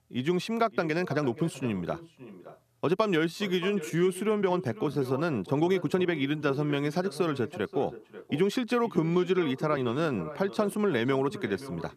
이중 심각 단계는 가장 높은 수준입니다. 어젯밤 10시 기준 주요 수련병원 100곳에서는 전공이 9,275명의 사직서를 제출했고, 이중 실제로 근무지를 이탈한 인원은 8,024명으로 집계됐습니다.